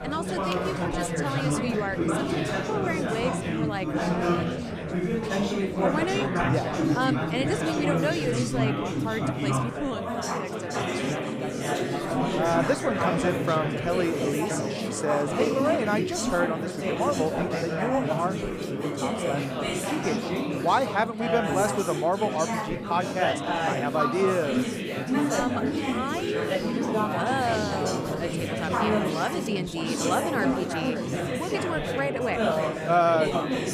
and also thank you for just telling us who you are because sometimes people are wearing wigs and we're like, "Um, how do I know you?" yeah, um, and it doesn't mean we don't know you. It's just like hard to place people in context of. The con. Totally. Uh, this one comes in from Kelly Elise. She says, Hey Lorraine, I just heard on This Week in Marvel that you are a tabletop slash RPG gamer. Why haven't we been blessed with a Marvel RPG podcast? I have ideas. Um, I love a tabletop game. I love a DD. I love an RPG. We'll get to work right away. Uh